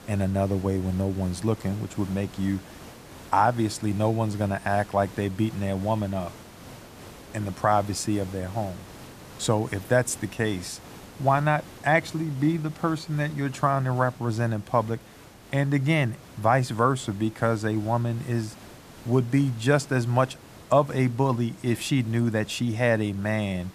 and another way when no one's looking, which would make you obviously no one's going to act like they're beating their woman up in the privacy of their home. So if that's the case, why not actually be the person that you're trying to represent in public? And again, vice versa because a woman is would be just as much of a bully if she knew that she had a man